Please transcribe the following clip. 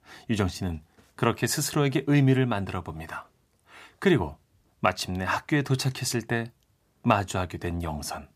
유정 씨는 그렇게 스스로에게 의미를 만들어 봅니다. 그리고 마침내 학교에 도착했을 때 마주하게 된 영선.